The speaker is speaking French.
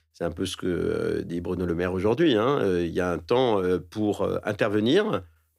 C'est un peu ce que dit Bruno Le Maire aujourd'hui. Hein. Il y a un temps pour intervenir,